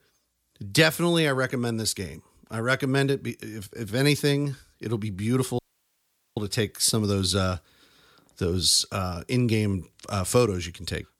Definitely, I recommend this game. I recommend it. Be, if if anything, it'll be beautiful to take some of those uh, those uh, in-game uh, photos you can take.